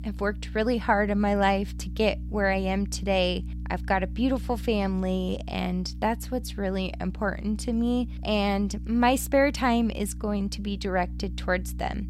I've worked really hard in my life to get where I am today. I've got a beautiful family and that's what's really important to me and my spare time is going to be directed towards them.